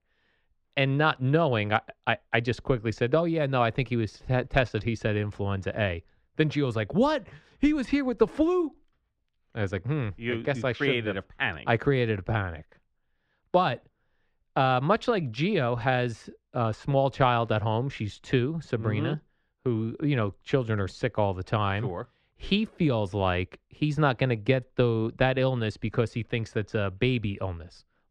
and not knowing i i, I just quickly said oh yeah no i think he was t- tested he said influenza a then geo was like what he was here with the flu i was like hmm You I guess you created i created a panic i created a panic but uh much like geo has a uh, small child at home, she's 2, Sabrina, mm-hmm. who, you know, children are sick all the time. Sure. He feels like he's not going to get though that illness because he thinks that's a baby illness.